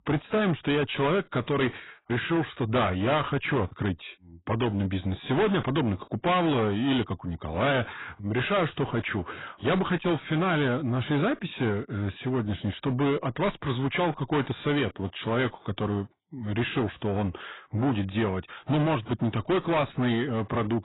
представим, что я человек, который... Решил, что да, я хочу открыть подобный бизнес сегодня, подобный, как у Павла или как у Николая. Решаю, что хочу. Я бы хотел в финале нашей записи сегодняшней, чтобы от вас прозвучал какой-то совет. Вот человеку, который решил, что он будет делать, ну, может быть, не такой классный